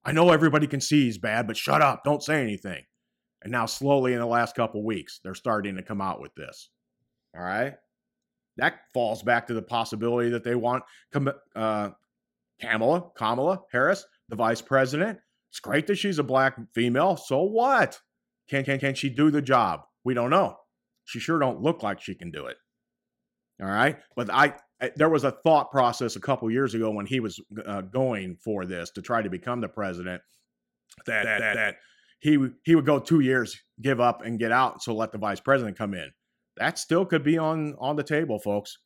I know everybody can see he's bad, but shut up. Don't say anything. And now, slowly in the last couple of weeks, they're starting to come out with this. All right, that falls back to the possibility that they want uh, Kamala, Kamala Harris, the vice president. It's great that she's a black female. So what? Can she do the job? We don't know. She sure don't look like she can do it. All right, but I there was a thought process a couple of years ago when he was uh, going for this to try to become the president that. He, he would go two years give up and get out so let the vice president come in that still could be on on the table folks